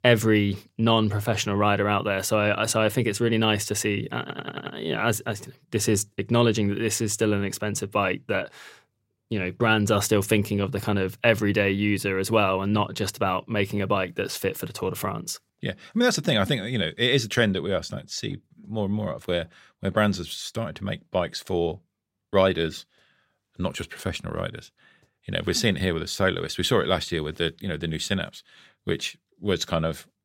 every non-professional rider out there. So I so I think it's really nice to see. Uh, you know, as, as this is acknowledging that this is still an expensive bike that you know brands are still thinking of the kind of everyday user as well and not just about making a bike that's fit for the tour de france yeah i mean that's the thing i think you know it is a trend that we are starting to see more and more of where where brands have started to make bikes for riders not just professional riders you know we're seeing it here with the soloist we saw it last year with the you know the new synapse which was kind of